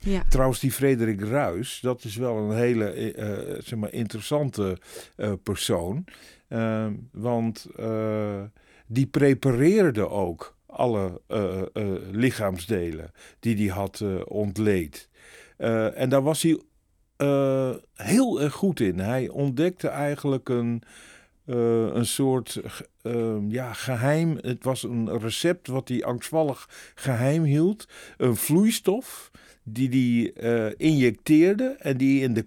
Ja. Trouwens, die Frederik Ruis, dat is wel een hele uh, zeg maar interessante uh, persoon. Uh, want uh, die prepareerde ook alle uh, uh, lichaamsdelen die hij had uh, ontleed. Uh, en daar was hij uh, heel erg uh, goed in. Hij ontdekte eigenlijk een, uh, een soort uh, ja, geheim. Het was een recept wat hij angstvallig geheim hield. Een vloeistof die, die hij uh, injecteerde en die in de